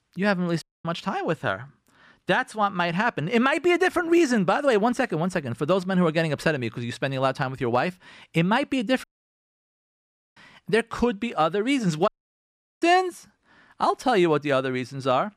you haven't really spent much time with her. That's what might happen. It might be a different reason. By the way, one second, one second. For those men who are getting upset at me because you're spending a lot of time with your wife, it might be a different that. There could be other reasons. What reasons? I'll tell you what the other reasons are.